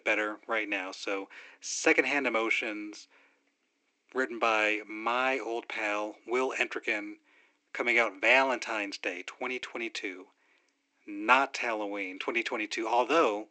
better right now. So, secondhand emotions, written by my old pal Will Entrican. Coming out Valentine's Day 2022, not Halloween 2022, although